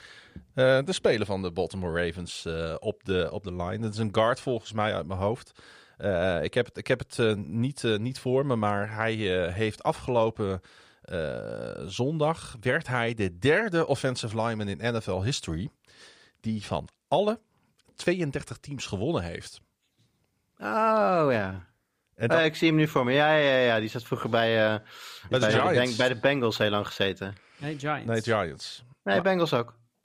Uh, de speler van de Baltimore Ravens uh, op, de, op de line. Dat is een guard, volgens mij, uit mijn hoofd. Uh, ik heb het, ik heb het uh, niet, uh, niet voor me, maar hij uh, heeft afgelopen. Uh, zondag werd hij de derde offensive lineman in NFL history. Die van alle 32 teams gewonnen heeft. Oh ja. Yeah. Oh, dan... Ik zie hem nu voor me. Ja, ja, ja. die zat vroeger bij, uh, bij, de, bij de Bengals heel lang gezeten. Nee, Giants. Nee, Giants. nee, Giants. nee Bengals ook.